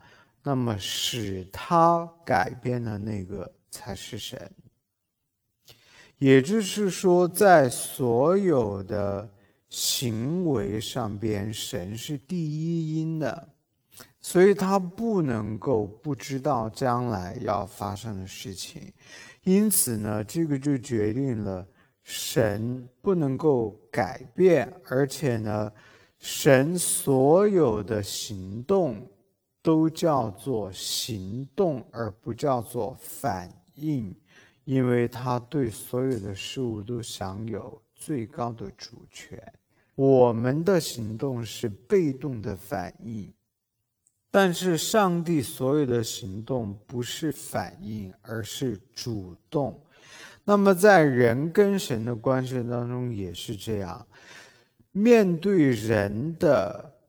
，那么使它改变的那个才是神。也就是说，在所有的行为上边，神是第一因的，所以他不能够不知道将来要发生的事情。因此呢，这个就决定了神不能够改变，而且呢，神所有的行动都叫做行动，而不叫做反应，因为他对所有的事物都享有最高的主权。我们的行动是被动的反应，但是上帝所有的行动不是反应，而是主动。那么在人跟神的关系当中也是这样，面对人的。